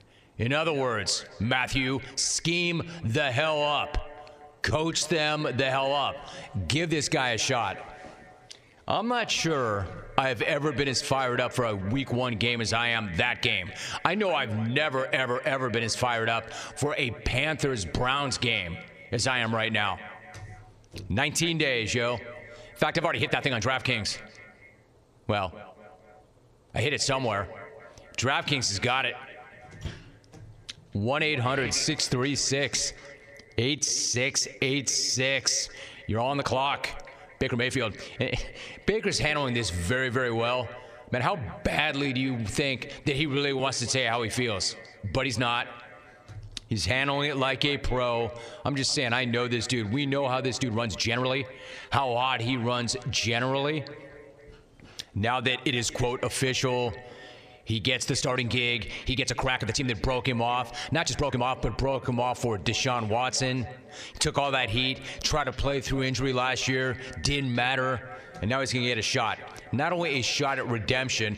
In other words, Matthew, scheme the hell up. Coach them the hell up. Give this guy a shot. I'm not sure I have ever been as fired up for a week one game as I am that game. I know I've never, ever, ever been as fired up for a Panthers Browns game as I am right now. 19 days, yo. In fact, I've already hit that thing on DraftKings. Well, I hit it somewhere. DraftKings has got it 1 800 636 8686. You're on the clock, Baker Mayfield. baker's handling this very very well man how badly do you think that he really wants to tell you how he feels but he's not he's handling it like a pro i'm just saying i know this dude we know how this dude runs generally how odd he runs generally now that it is quote official he gets the starting gig he gets a crack of the team that broke him off not just broke him off but broke him off for deshaun watson Took all that heat, tried to play through injury last year, didn't matter, and now he's gonna get a shot. Not only a shot at redemption,